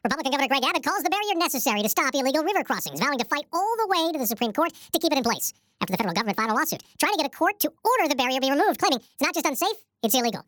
Republican Governor Greg Abbott calls the barrier necessary to stop illegal river crossings, vowing to fight all the way to the Supreme Court to keep it in place. After the federal government filed a lawsuit trying to get a court to order the barrier be removed, claiming it's not just unsafe, it's illegal